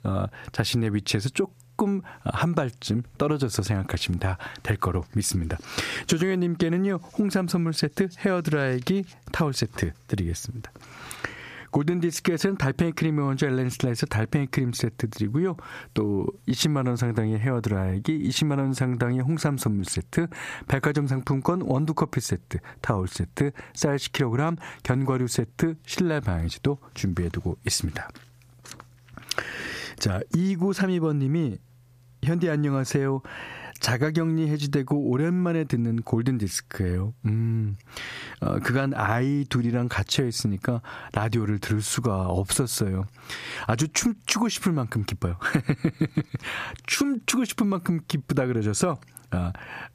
어, 자신의 위치에서 조금 어, 한 발쯤 떨어져서 생각하십니다될 거로 믿습니다. 조종현님께는요 홍삼 선물 세트 헤어드라이기 타월 세트 드리겠습니다. 골든디스크에서는 달팽이 크림의 원조 엘렌 슬라이스 달팽이 크림 세트들이고요. 또 20만원 상당의 헤어드라이기, 20만원 상당의 홍삼 선물 세트, 백화점 상품권 원두커피 세트, 타올 세트, 쌀 10kg, 견과류 세트, 신라 방향제도 준비해두고 있습니다. 자, 22932번님이 현디 안녕하세요. 자가격리 해지되고 오랜만에 듣는 골든디스크예요. 음... 어, 그간 아이 둘이랑 같이 해 있으니까 라디오를 들을 수가 없었어요. 아주 춤추고 싶을 만큼 기뻐요. 춤추고 싶을 만큼 기쁘다 그러셔서